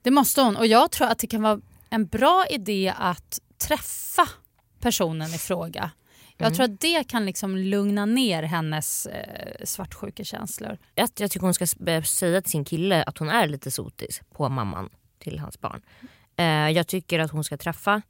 det måste hon. Och jag tror att det kan vara en bra idé att träffa personen i fråga. Jag mm. tror att det kan liksom lugna ner hennes eh, känslor. Jag, jag tycker att hon ska säga till sin kille att hon är lite sötis på mamman till hans barn. Eh, jag tycker att hon ska träffa